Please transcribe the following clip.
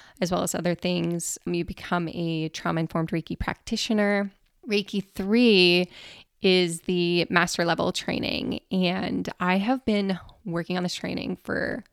as well as other things. You become a trauma informed Reiki practitioner. Reiki three is the master level training, and I have been working on this training for